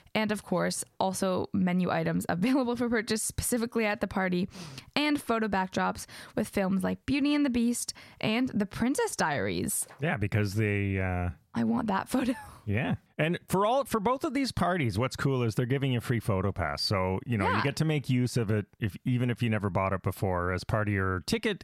And of course, also menu items available for purchase specifically at the party and photo backdrops with films like Beauty and the Beast and The Princess Diaries. Yeah, because they. Uh... I want that photo. Yeah. And for all for both of these parties, what's cool is they're giving you a free photo pass. So you know yeah. you get to make use of it, if even if you never bought it before, as part of your ticket